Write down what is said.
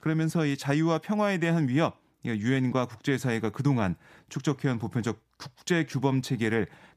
그러면서 이 자유와 평화에 대한 위협, 유엔과 국제사회가 그동안 축적해온 보편적 국제 규범 체계를